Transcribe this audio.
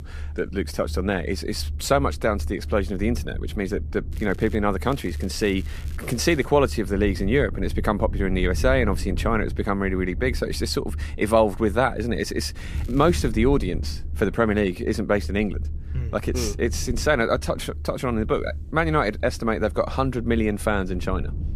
that Luke's touched on there is, is so much down to the explosion of the internet, which means that, that you know, people in other countries can see, can see the quality of the leagues in Europe and it's become popular in the USA and obviously in China it's become really, really big. So it's just sort of evolved with that, isn't it? It's, it's, most of the audience for the Premier League isn't based in England. Mm. Like it's, mm. it's insane. I, I touched touch on in the book Man United estimate they've got 100 million fans in China.